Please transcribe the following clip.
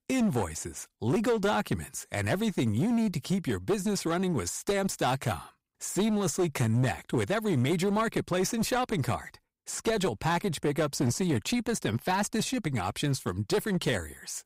invoices, legal documents, and everything you need to keep your business running with Stamps.com. Seamlessly connect with every major marketplace and shopping cart. Schedule package pickups and see your cheapest and fastest shipping options from different carriers,